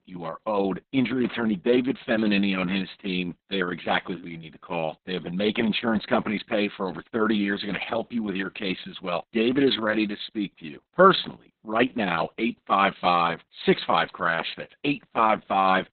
you are owed. Injury attorney David Feminini on his team, they are exactly who you need to call. They have been making insurance companies pay for over 30 years. They're going to help you with your case as well. David is ready to speak to you personally. Right now, 855 65 Crash. That's 855